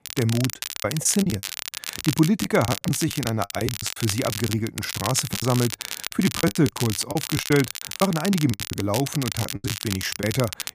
der Mut war inszeniert. Die Politiker hatten sich in einer eigens für sie abgeriegelten Straße versammelt, für die Presse kurz aufgestellt, waren einige Meter gelaufen und hatten sich wenig später